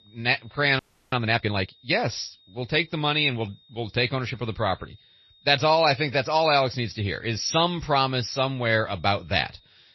na- crayon on the napkin, like "Yes, we'll take the money and we'll we'll take ownership of the property," that's all I think. That's all Alex needs to hear is some promise somewhere about that.